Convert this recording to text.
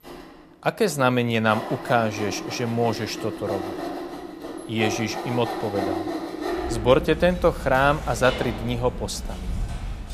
aké znamenie nám ukážeš, že môžeš toto robiť? Ježiš im odpovedal, zborte tento chrám a za tri dni ho postavím.